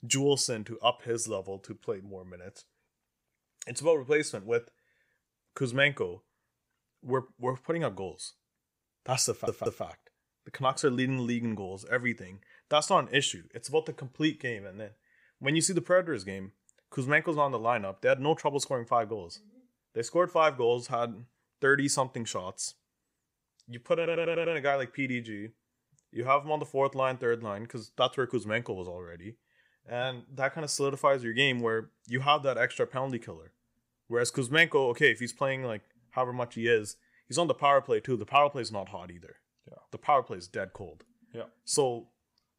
Juleson to up his level to play more minutes it's about replacement with kuzmenko we're, we're putting up goals that's the fact. The Canucks are leading the league in goals, everything. That's not an issue. It's about the complete game. And then when you see the Predators game, Kuzmenko's on the lineup. They had no trouble scoring five goals. They scored five goals, had 30 something shots. You put in a guy like PDG, you have him on the fourth line, third line, because that's where Kuzmenko was already. And that kind of solidifies your game where you have that extra penalty killer. Whereas Kuzmenko, okay, if he's playing like however much he is, he's on the power play too. The power play's not hot either. Yeah. The power play is dead cold. Yeah. So,